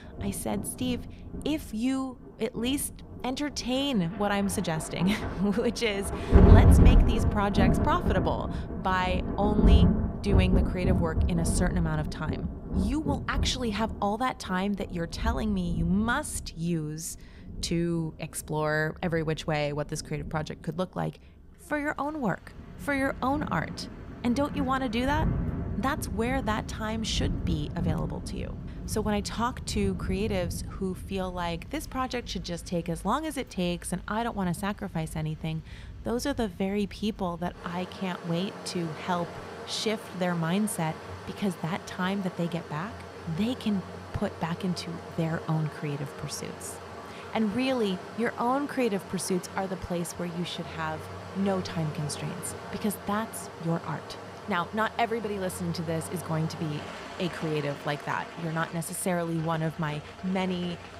I said, Steve, if you at least entertain what I'm suggesting, which is let's make these projects profitable by only doing the creative work in a certain amount of time, you will actually have all that time that you're telling me you must use to explore every which way what this creative project could look like for your own work, for your own art. And don't you want to do that? That's where that time should be available to you. So, when I talk to creatives who feel like this project should just take as long as it takes and I don't want to sacrifice anything, those are the very people that I can't wait to help shift their mindset because that time that they get back, they can put back into their own creative pursuits. And really, your own creative pursuits are the place where you should have no time constraints because that's your art. Now, not everybody listening to this is going to be a creative like that. You're not necessarily one of my many